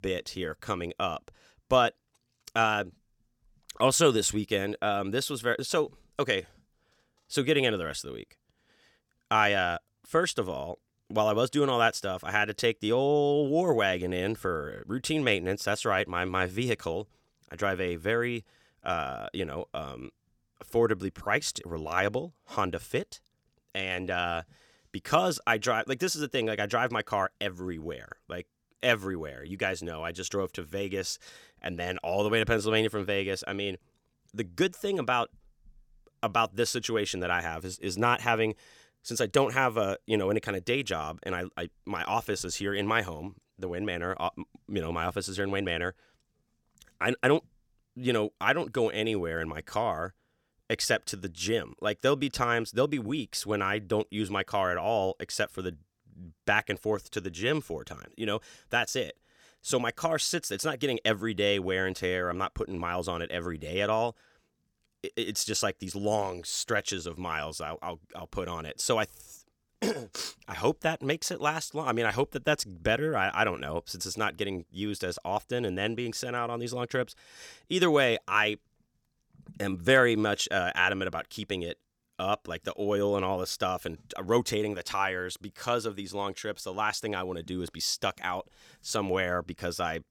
bit here coming up. But uh also this weekend, um, this was very so okay. So getting into the rest of the week. I uh first of all, while I was doing all that stuff, I had to take the old war wagon in for routine maintenance. That's right. My my vehicle. I drive a very uh, you know, um affordably priced, reliable Honda Fit. And uh because I drive like this is the thing, like I drive my car everywhere. Like everywhere. You guys know I just drove to Vegas and then all the way to Pennsylvania from Vegas. I mean, the good thing about about this situation that I have is, is not having since I don't have a, you know, any kind of day job and I, I my office is here in my home, the Wayne Manor you know, my office is here in Wayne Manor. I I don't you know, I don't go anywhere in my car. Except to the gym. Like, there'll be times, there'll be weeks when I don't use my car at all, except for the back and forth to the gym four times. You know, that's it. So, my car sits, it's not getting everyday wear and tear. I'm not putting miles on it every day at all. It's just like these long stretches of miles I'll, I'll, I'll put on it. So, I th- I hope that makes it last long. I mean, I hope that that's better. I, I don't know, since it's not getting used as often and then being sent out on these long trips. Either way, I. Am very much uh, adamant about keeping it up, like the oil and all this stuff, and uh, rotating the tires because of these long trips. The last thing I want to do is be stuck out somewhere because I